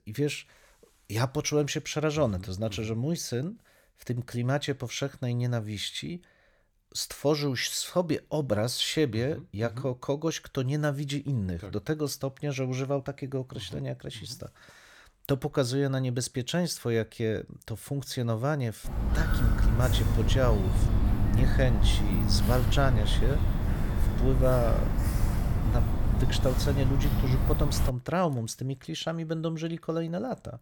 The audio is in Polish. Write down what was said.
I wiesz, ja poczułem się przerażony. To znaczy, że mój syn w tym klimacie powszechnej nienawiści. Stworzył w sobie obraz siebie mm, jako mm. kogoś, kto nienawidzi innych, tak. do tego stopnia, że używał takiego określenia mm, kresista. Mm. To pokazuje na niebezpieczeństwo, jakie to funkcjonowanie w takim klimacie podziałów, niechęci, zwalczania się wpływa na wykształcenie ludzi, którzy potem z tą traumą, z tymi kliszami będą żyli kolejne lata.